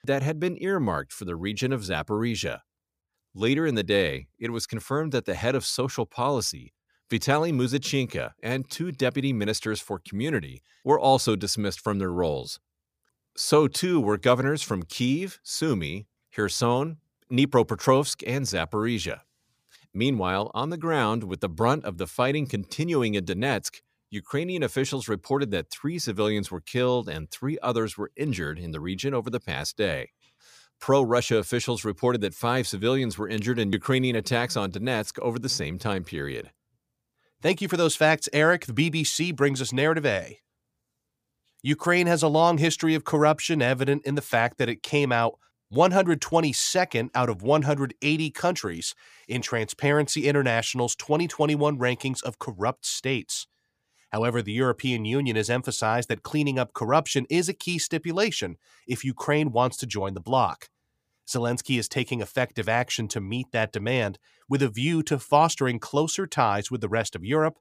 that had been earmarked for the region of Zaporizhia. Later in the day, it was confirmed that the head of social policy, Vitaly Muzachinka, and two deputy ministers for community were also dismissed from their roles. So, too, were governors from Kiev, Sumy, Kherson, Dnipropetrovsk, and Zaporizhia. Meanwhile, on the ground, with the brunt of the fighting continuing in Donetsk, Ukrainian officials reported that three civilians were killed and three others were injured in the region over the past day. Pro Russia officials reported that five civilians were injured in Ukrainian attacks on Donetsk over the same time period. Thank you for those facts, Eric. The BBC brings us narrative A Ukraine has a long history of corruption, evident in the fact that it came out. 122nd out of 180 countries in Transparency International's 2021 rankings of corrupt states. However, the European Union has emphasized that cleaning up corruption is a key stipulation if Ukraine wants to join the bloc. Zelensky is taking effective action to meet that demand with a view to fostering closer ties with the rest of Europe